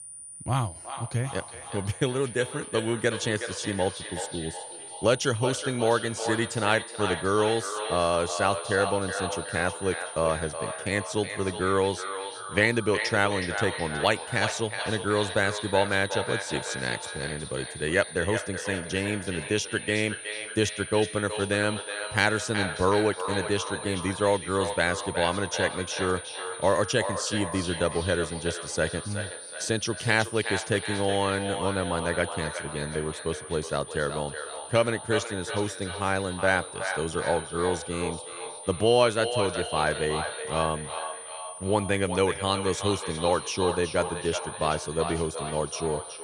wow okay yeah we'll be a little different but we'll get a chance to see multiple schools letcher hosting morgan city tonight for the girls uh, south terrebonne and central catholic uh, has been canceled for the girls Vanderbilt traveling to take on White Castle in a girls basketball matchup. Let's see if Snacks playing anybody today. Yep, they're hosting St. James in a district game, district opener for them. Patterson and Berwick in a district game. These are all girls basketball. I'm gonna check, make sure, or, or check and see if these are double headers in just a second. Nope. Central Catholic is taking on. Oh, well, never mind, that got canceled again. They were supposed to play South Terrebonne. Covenant Christian is hosting Highland Baptist. Those are all girls games. The boys, I told you, 5A. Um one thing of note, Hanville's hosting North Shore. They've got the district by, so they'll be hosting North Shore.